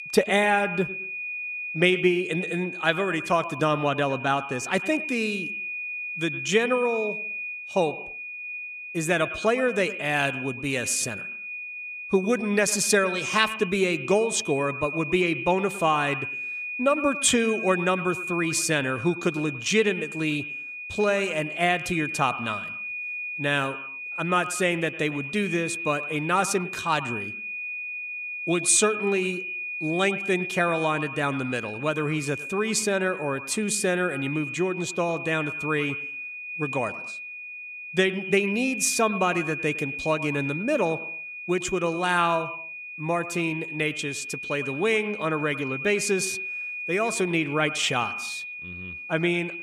to add maybe, and, and I've already talked to Don Waddell about this. I think the, the general hope is that a player they add would be a center who wouldn't necessarily have to be a goal scorer, but would be a bona fide number two or number three center who could legitimately play and add to your top nine. Now, I'm not saying that they would do this, but a Nasim Kadri would certainly lengthen Carolina down the middle, whether he's a 3 center or a 2 center and you move Jordan Stahl down to 3 regardless. They, they need somebody that they can plug in in the middle which would allow Martin Natchez to play the wing on a regular basis. They also need right shots. Mm-hmm. I mean,